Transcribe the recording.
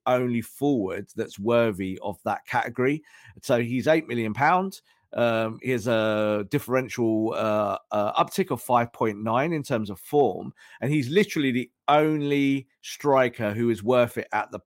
only forward that's worthy of that category. So he's £8 million. Um, he has a differential uh, uh, uptick of 5.9 in terms of form. And he's literally the only striker who is worth it at the